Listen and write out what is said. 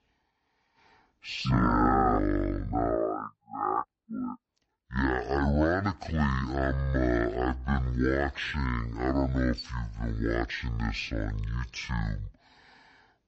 So, yeah, um, no, exactly. Yeah, ironically, I'm. Uh, I've been watching. I don't know if you've been watching this on YouTube,